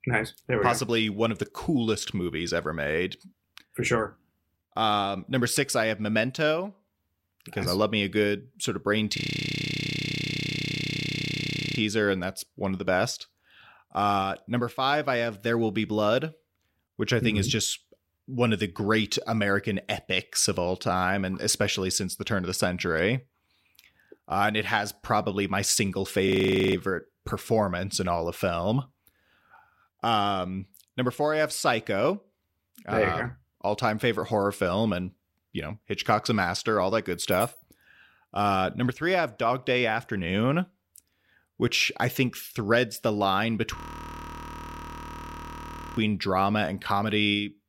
There we possibly are. one of the coolest movies ever made. For sure. Um, number six, I have Memento, because nice. I love me a good sort of brain teaser, and that's one of the best. Uh, number five, I have There Will Be Blood, which I mm-hmm. think is just one of the great American epics of all time, and especially since the turn of the century. Uh, and it has probably my single favorite performance in all the film um, number four i have psycho uh, there you go. all-time favorite horror film and you know hitchcock's a master all that good stuff uh, number three i have dog day afternoon which i think threads the line between drama and comedy